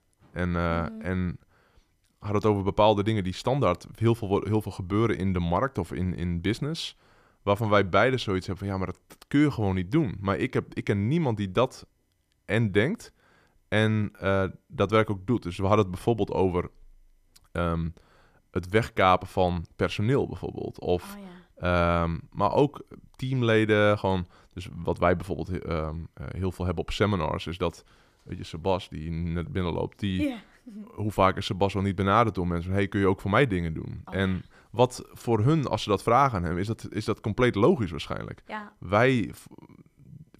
En, uh, mm-hmm. en had het over bepaalde dingen die standaard heel veel, heel veel gebeuren in de markt of in, in business. waarvan wij beide zoiets hebben van: ja, maar dat, dat kun je gewoon niet doen. Maar ik heb, ik ken niemand die dat en denkt en uh, dat werk ook doet. Dus we hadden het bijvoorbeeld over. Um, het wegkapen van personeel, bijvoorbeeld. Of, oh, ja. um, maar ook teamleden, gewoon... Dus wat wij bijvoorbeeld he- um, heel veel hebben op seminars... is dat, weet je, Sebas, die net binnenloopt... Die, yeah. Hoe vaak is Sebas wel niet benaderd door mensen? Hé, hey, kun je ook voor mij dingen doen? Oh. En wat voor hun, als ze dat vragen aan dat, hem... is dat compleet logisch, waarschijnlijk. Ja. Wij v-